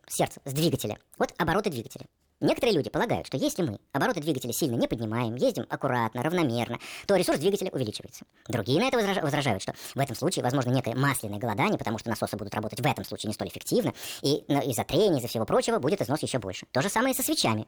с сердца, с двигателя. Вот обороты двигателя. Некоторые люди полагают, что если мы обороты двигателя сильно не поднимаем, ездим аккуратно, равномерно, то ресурс двигателя увеличивается. Другие на это возражают, что в этом случае возможно некое масляное голодание, потому что насосы будут работать в этом случае не столь эффективно, и ну, из-за трения, из-за всего прочего будет износ еще больше. То же самое и со свечами.